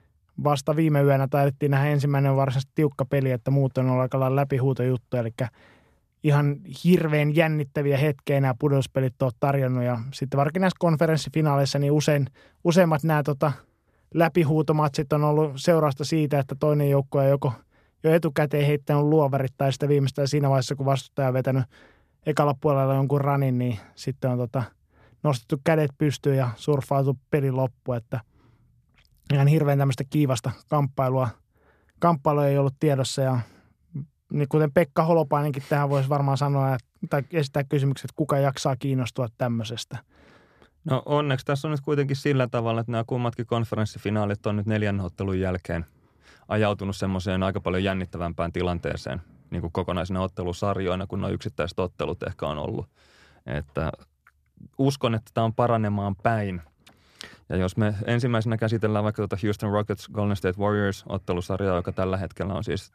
vasta viime yönä taidettiin nähdä ensimmäinen varsinaisesti tiukka peli, että muut on ollut aika läpihuuto juttu, eli ihan hirveän jännittäviä hetkeä nämä pudotuspelit on tarjonnut, ja sitten niin usein, useimmat nämä tota, läpihuutomatsit on ollut seurausta siitä, että toinen joukko ei joko jo etukäteen heittänyt luovarit, tai sitä viimeistä siinä vaiheessa, kun vastustaja vetänyt ekalla puolella jonkun ranin, niin sitten on tota nostettu kädet pystyyn ja surfautunut pelin loppu, että ihan hirveän tämmöistä kiivasta kamppailua. kamppailua ei ollut tiedossa ja niin kuten Pekka Holopainenkin tähän voisi varmaan sanoa että, tai esittää kysymykset, että kuka jaksaa kiinnostua tämmöisestä. No onneksi tässä on nyt kuitenkin sillä tavalla, että nämä kummatkin konferenssifinaalit on nyt neljän ottelun jälkeen ajautunut semmoiseen aika paljon jännittävämpään tilanteeseen, niin kokonaisena ottelusarjoina, kun nuo yksittäiset ottelut ehkä on ollut. Että uskon, että tämä on paranemaan päin, ja jos me ensimmäisenä käsitellään vaikka tuota Houston Rockets Golden State Warriors ottelusarjaa, joka tällä hetkellä on siis